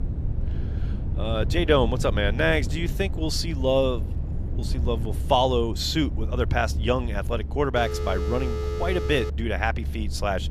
Uh, Jay Dome, what's up, man? Nags, do you think we'll see love? We'll see love. Will follow suit with other past young athletic quarterbacks by running quite a bit due to happy feet slash